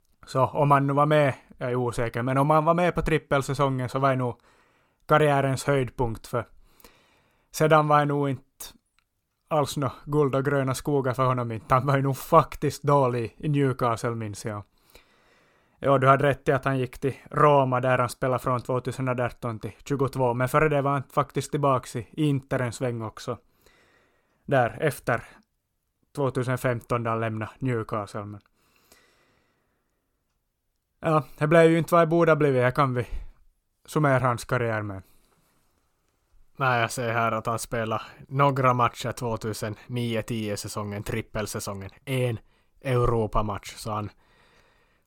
Så om man nu var med, är jag är osäker, men om man var med på trippelsäsongen så var det nog karriärens höjdpunkt. För sedan var det nog inte alls nå no, och gröna skogar för honom inte. Han var ju nog faktiskt dålig i Newcastle, minns jag. Ja du hade rätt i att han gick till Roma där han spelade från 2013 till 2022. men före det var han faktiskt tillbaka i Inter en sväng också. Där, efter 2015, då lämnade Newcastle. Men... Ja, det blev ju inte vad det borde ha kan vi är hans karriär med. Nej, jag ser här att han spelar några matcher 2009-10 säsongen, trippelsäsongen. En europamatch. Så han,